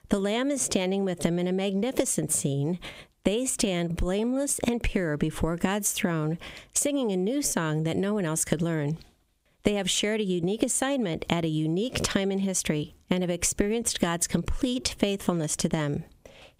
The Lamb is standing with them in a magnificent scene. They stand blameless and pure before God's throne. Singing a new song that no one else could learn. They have shared a unique assignment at a unique time in history and have experienced God's complete faithfulness to them.